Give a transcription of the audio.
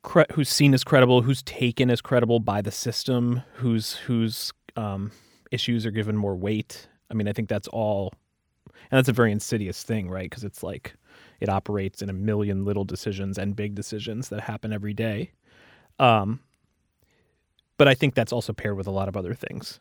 cre- who's seen as credible who's taken as credible by the system whose whose um issues are given more weight i mean i think that's all and that's a very insidious thing right because it's like it operates in a million little decisions and big decisions that happen every day um but i think that's also paired with a lot of other things